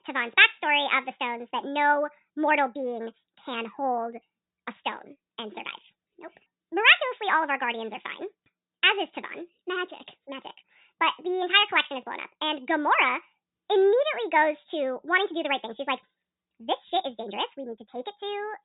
Tavon's backstory of the stones that no. Mortal being can hold a stone and survive. Nope. Miraculously, all of our guardians are fine, as is Tavan. Magic. Magic. But the entire collection is blown up. And Gomorrah immediately goes to wanting to do the right thing. She's like, this shit is dangerous. We need to take it to